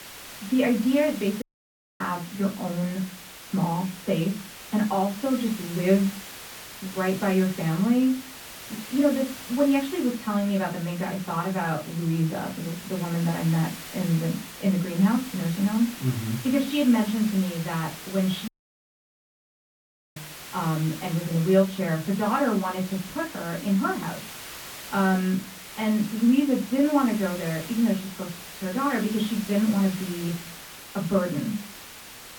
The idea is basically have your own small space and also just live. Right by your family, you know. This when he actually was telling me about the minka, I thought about Louisa, the the woman that I met in the in the greenhouse, the nursing home, mm-hmm. because she had mentioned to me that when she um, and was in a wheelchair, her daughter wanted to put her in her house, um, and Louisa didn't want to go there, even though she's close to her daughter, because she didn't want to be a burden,